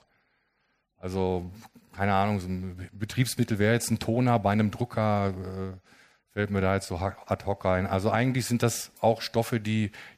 Also keine Ahnung, so ein Betriebsmittel wäre jetzt ein Toner, bei einem Drucker äh, fällt mir da jetzt so ad hoc ein. Also eigentlich sind das auch Stoffe, die